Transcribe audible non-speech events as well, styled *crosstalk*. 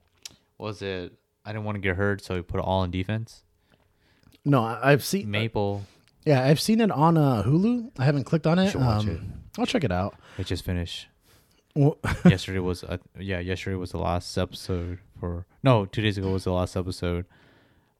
what was it I didn't want to get hurt, so we put it all in defense? No, I, I've seen Maple. Uh, yeah, I've seen it on uh, Hulu. I haven't clicked on it. Um, it. I'll check it out. It just finished. Well, *laughs* yesterday was a, yeah, yesterday was the last episode for No, two days ago was the last episode.